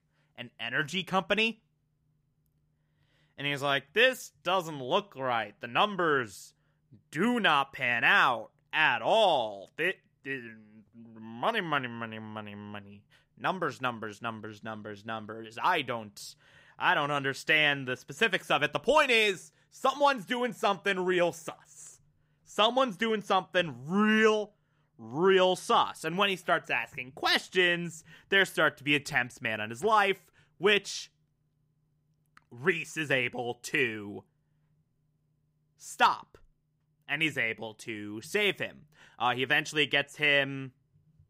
an energy company. And he's like, "This doesn't look right. The numbers do not pan out at all." Th- money money money money money numbers numbers numbers numbers numbers i don't i don't understand the specifics of it the point is someone's doing something real sus someone's doing something real real sus and when he starts asking questions there start to be attempts man on his life which reese is able to stop and he's able to save him. Uh, he eventually gets him